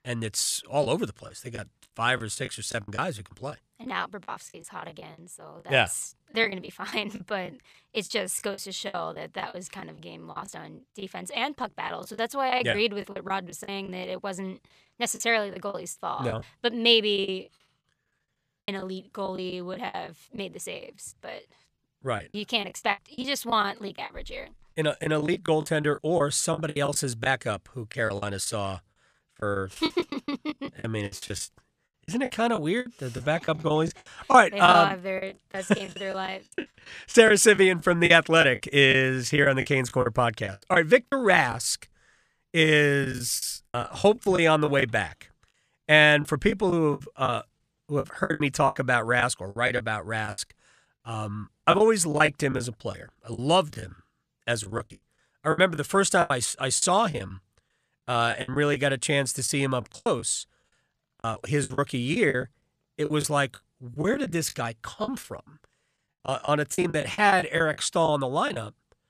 and it's all over the place they got five or six or seven guys who can play and now is hot again so that's, yeah. they're going to be fine but it just goes to show that that was kind of a game lost on defense and puck battle. so that's why i agreed yeah. with what rod was saying that it wasn't necessarily the goalie's fault no. but maybe an elite goalie would have made the saves but right you can't expect you just want league average here In a, an elite goaltender or somebody else's backup who carolina saw for, I mean, it's just, isn't it kind of weird that the backup goalies? All right, they all um, have their best games of their lives. Sarah Sivian from The Athletic is here on the Canes Corner podcast. All right, Victor Rask is uh, hopefully on the way back. And for people who have uh, who have heard me talk about Rask or write about Rask, um, I've always liked him as a player. I loved him as a rookie. I remember the first time I, I saw him. Uh, and really got a chance to see him up close uh, his rookie year. It was like, where did this guy come from? Uh, on a team that had Eric Stahl in the lineup,